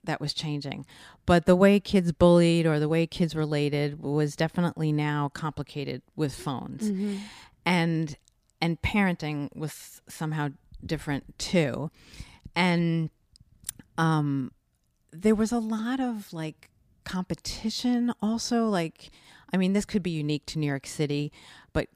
that was changing. But the way kids bullied or the way kids related was definitely now complicated with phones. Mm-hmm. And, and parenting was somehow different too. And, um, there was a lot of like competition. Also, like, I mean, this could be unique to New York City, but